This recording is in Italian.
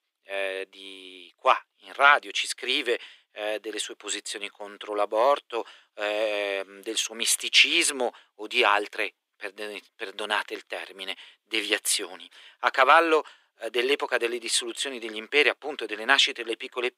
eh, di qua, in radio, ci scrive eh, delle sue posizioni contro l'aborto, eh, del suo misticismo o di altre, perdonate il termine, deviazioni. A cavallo... Dell'epoca delle dissoluzioni degli imperi, appunto delle nascite delle piccole